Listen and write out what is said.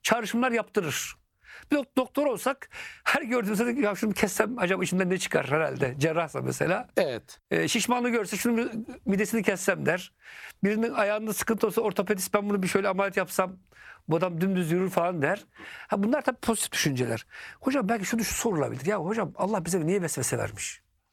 çağrışımlar yaptırır. Bir doktor olsak her gördüğümüzde ya şunu kessem acaba içinden ne çıkar herhalde cerrahsa mesela. Evet. E, şişmanı şişmanlığı görse şunu midesini kessem der. Birinin ayağında sıkıntı olsa ortopedist ben bunu bir şöyle ameliyat yapsam bu adam dümdüz yürür falan der. Ha, bunlar tabii pozitif düşünceler. Hocam belki şu sorulabilir. Ya hocam Allah bize niye vesvese